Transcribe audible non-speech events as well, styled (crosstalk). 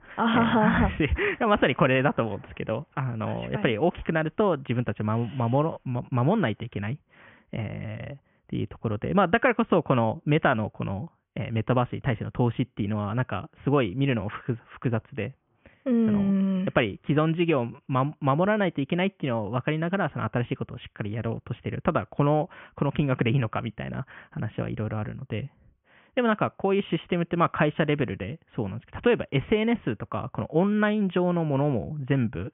話 (laughs) (laughs) (laughs) まさにこれだと思うんですけどあのやっぱり大きくなると自分たちを守,守,ら,守らないといけない、えー、っていうところで、まあ、だからこそこのメタのこのメタバースに対しての投資っていうのはなんかすごい見るの複雑で。そのやっぱり既存事業を、ま、守らないといけないっていうのを分かりながらその新しいことをしっかりやろうとしているただこの,この金額でいいのかみたいな話はいろいろあるのででもなんかこういうシステムってまあ会社レベルでそうなんですけど例えば SNS とかこのオンライン上のものも全部